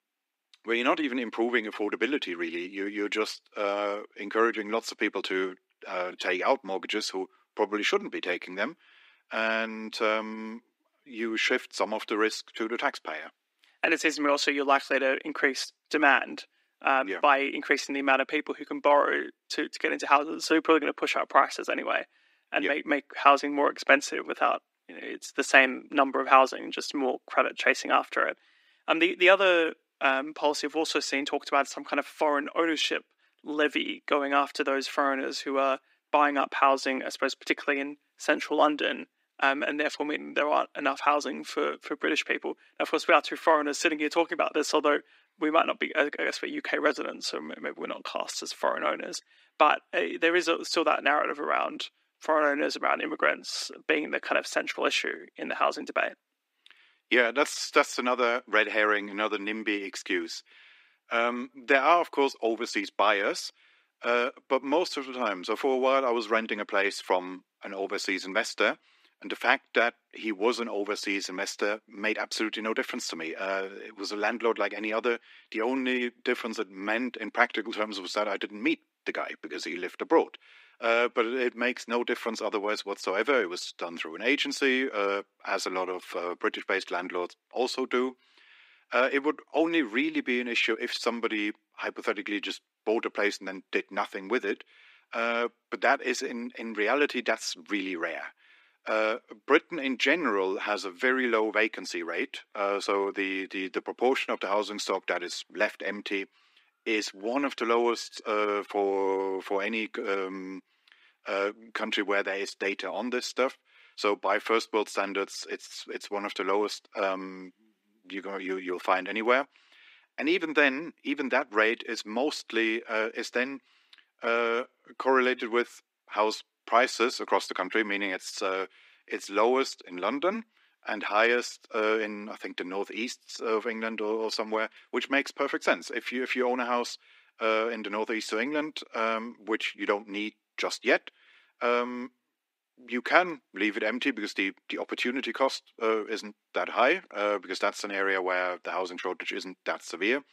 well, you're not even improving affordability. Really, you, you're just uh, encouraging lots of people to uh, take out mortgages who probably shouldn't be taking them, and um, you shift some of the risk to the taxpayer. And it's also you're likely to increase demand. Um, yeah. by increasing the amount of people who can borrow to, to get into houses. So we're probably going to push up prices anyway and yeah. make, make housing more expensive without, you know, it's the same number of housing, just more credit chasing after it. And the the other um, policy I've also seen talked about some kind of foreign ownership levy going after those foreigners who are buying up housing, I suppose, particularly in central London um, and therefore meaning there aren't enough housing for, for British people. And of course, we are two foreigners sitting here talking about this, although... We might not be, I guess, we're UK residents, so maybe we're not classed as foreign owners. But there is still that narrative around foreign owners, around immigrants being the kind of central issue in the housing debate. Yeah, that's that's another red herring, another NIMBY excuse. Um, there are, of course, overseas buyers. Uh, but most of the time, so for a while, I was renting a place from an overseas investor. And the fact that he was an overseas investor made absolutely no difference to me. Uh, it was a landlord like any other. The only difference it meant in practical terms was that I didn't meet the guy because he lived abroad. Uh, but it makes no difference otherwise whatsoever. It was done through an agency, uh, as a lot of uh, British-based landlords also do. Uh, it would only really be an issue if somebody hypothetically just bought a place and then did nothing with it. Uh, but that is in, in reality, that's really rare. Uh, Britain in general has a very low vacancy rate, uh, so the, the, the proportion of the housing stock that is left empty is one of the lowest uh, for for any um, uh, country where there is data on this stuff. So by first world standards, it's it's one of the lowest um, you, go, you you'll find anywhere. And even then, even that rate is mostly uh, is then uh, correlated with house prices across the country, meaning it's uh, it's lowest in London and highest uh, in I think the northeast of England or, or somewhere, which makes perfect sense. If you, If you own a house uh, in the northeast of England um, which you don't need just yet, um, you can leave it empty because the the opportunity cost uh, isn't that high uh, because that's an area where the housing shortage isn't that severe.